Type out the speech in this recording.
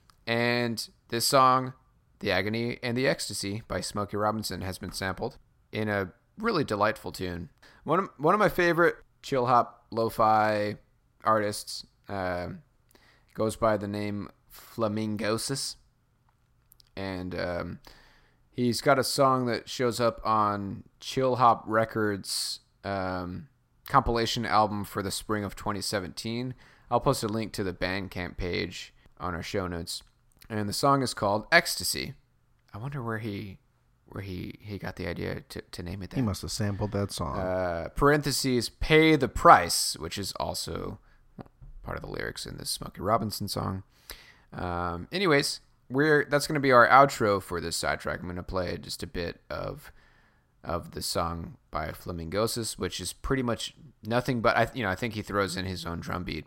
And this song, The Agony and the Ecstasy by Smokey Robinson, has been sampled in a really delightful tune. One of, one of my favorite chill-hop lo-fi artists uh, goes by the name Flamingosis. And um, he's got a song that shows up on Chill Hop Records' um, compilation album for the spring of 2017. I'll post a link to the bandcamp page on our show notes, and the song is called Ecstasy. I wonder where he, where he, he got the idea to, to name it. that. He must have sampled that song. Uh, parentheses, pay the price, which is also part of the lyrics in the Smoky Robinson song. Um, anyways, we're that's going to be our outro for this sidetrack. I'm going to play just a bit of of the song by Flamingosis, which is pretty much. Nothing, but I, you know, I think he throws in his own drum beat,